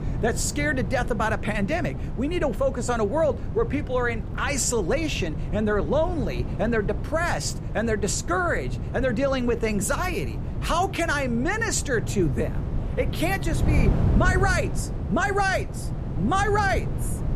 that's scared to death about a pandemic. We need to focus on a world where people are in isolation and they're lonely and they're depressed and they're discouraged and they're dealing with anxiety. How can I minister to them? It can't just be my rights, my rights, my rights.